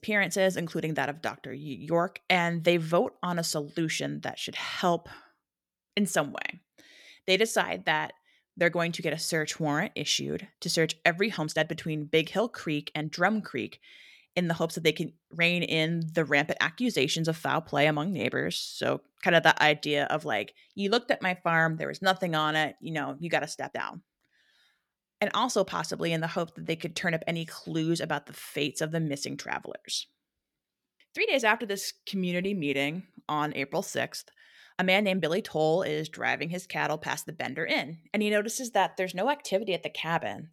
including that of Dr. York, and they vote on a solution that should help in some way. They decide that they're going to get a search warrant issued to search every homestead between Big Hill Creek and Drum Creek in the hopes that they can rein in the rampant accusations of foul play among neighbors. So, kind of the idea of like, you looked at my farm, there was nothing on it, you know, you got to step down. And also, possibly in the hope that they could turn up any clues about the fates of the missing travelers. Three days after this community meeting on April 6th, a man named Billy Toll is driving his cattle past the Bender Inn, and he notices that there's no activity at the cabin.